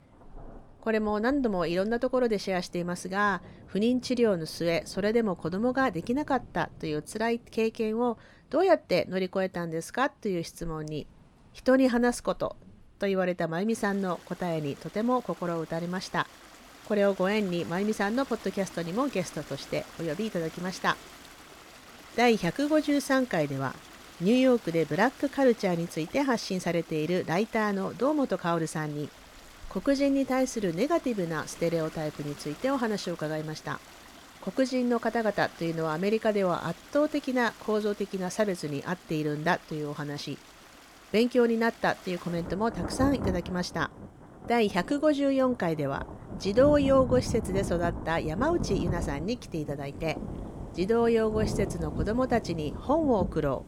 これも何度もいろんなところでシェアしていますが、不妊治療の末、それでも子供ができなかったという辛い経験をどうやって乗り越えたんですかという質問に、人に話すことと言われた真由美さんの答えにとても心を打たれました。これをご縁に真由美さんのポッドキャストにもゲストとしてお呼びいただきました。第153回では、ニューヨークでブラックカルチャーについて発信されているライターの堂本香織さんに、黒人に対するネガティブなステレオタイプについてお話を伺いました。黒人の方々というのはアメリカでは圧倒的な構造的な差別にあっているんだというお話、勉強になったというコメントもたくさんいただきました。第154回では、児童養護施設で育った山内ゆなさんに来ていただいて、児童養護施設の子どもたちに本を送ろう